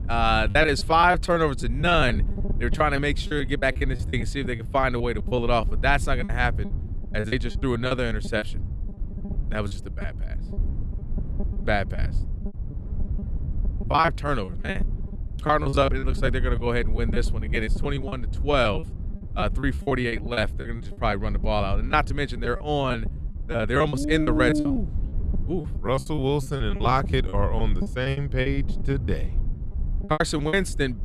that is five turnovers to none. They were trying to make sure to get back in this thing and see if they could find a way to pull it off, but that's not going to happen as they just threw another interception. That was just a bad pass. Bad pass. Five turnovers, man. Cardinals up, and it looks like they're going to go ahead and win this one. Again, it's 21 to 12, uh, 348 left. They're going to just probably run the ball out. And not to mention, they're on uh, they're almost Ooh. in the red zone. Ooh. Russell Wilson and Lockett are on the same page today. Carson Winston.